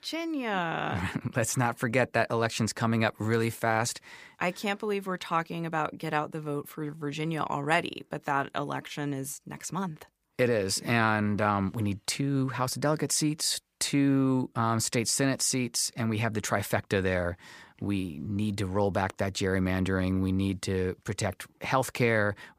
Let's not forget that election's coming up really fast. I can't believe we're talking about get out the vote for Virginia already, but that election is next month. It is. And um, we need two House of Delegate seats two um, state senate seats and we have the trifecta there we need to roll back that gerrymandering we need to protect health care